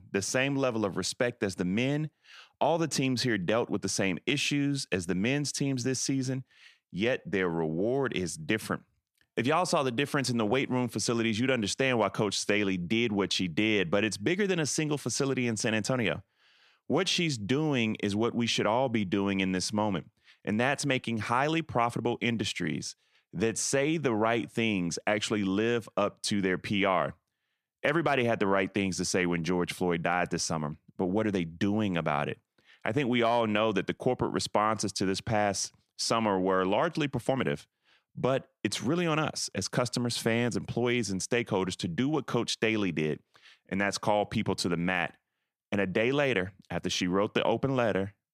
the same level of respect as the men. All the teams here dealt with the same issues as the men's teams this season, yet their reward is different. If y'all saw the difference in the weight room facilities, you'd understand why Coach Staley did what she did, but it's bigger than a single facility in San Antonio. What she's doing is what we should all be doing in this moment, and that's making highly profitable industries that say the right things actually live up to their PR. Everybody had the right things to say when George Floyd died this summer, but what are they doing about it? I think we all know that the corporate responses to this past summer were largely performative. But it's really on us as customers, fans, employees, and stakeholders to do what Coach Daly did, and that's call people to the mat. And a day later, after she wrote the open letter,